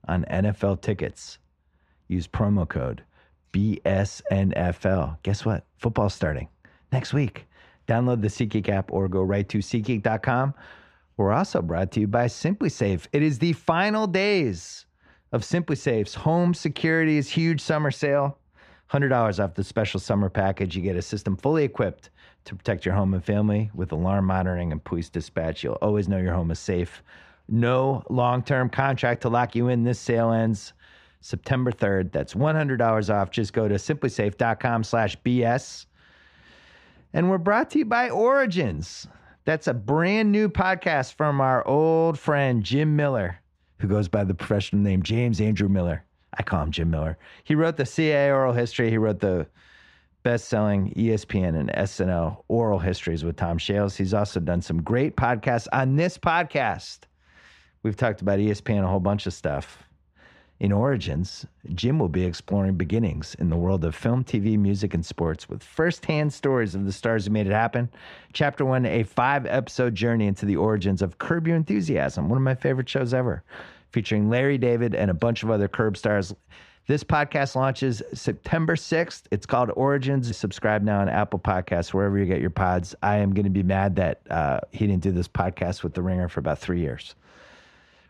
on NFL tickets, use promo code BSNFL. Guess what? Football's starting next week. Download the SeatGeek app or go right to SeatGeek.com. We're also brought to you by Simply Safe. It is the final days of Simply Safe's home security's huge summer sale. $100 off the special summer package. You get a system fully equipped to protect your home and family with alarm monitoring and police dispatch. You'll always know your home is safe. No long term contract to lock you in. This sale ends September 3rd. That's $100 off. Just go to slash BS. And we're brought to you by Origins that's a brand new podcast from our old friend jim miller who goes by the professional name james andrew miller i call him jim miller he wrote the ca oral history he wrote the best-selling espn and snl oral histories with tom shales he's also done some great podcasts on this podcast we've talked about espn a whole bunch of stuff in Origins, Jim will be exploring beginnings in the world of film, TV, music, and sports with firsthand stories of the stars who made it happen. Chapter one, a five episode journey into the origins of Curb Your Enthusiasm, one of my favorite shows ever, featuring Larry David and a bunch of other Curb stars. This podcast launches September 6th. It's called Origins. Subscribe now on Apple Podcasts, wherever you get your pods. I am going to be mad that uh, he didn't do this podcast with The Ringer for about three years.